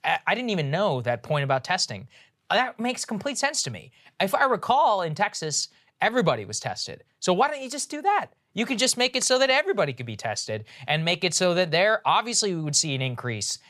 I, I didn't even know that point about testing. That makes complete sense to me. If I recall, in Texas, everybody was tested. So why don't you just do that? You could just make it so that everybody could be tested and make it so that there, obviously, we would see an increase